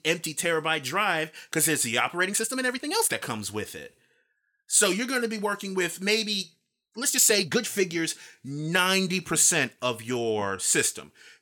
empty terabyte drive because there's the operating system and everything else that comes with it. So you're going to be working with maybe let's just say good figures 90% of your system.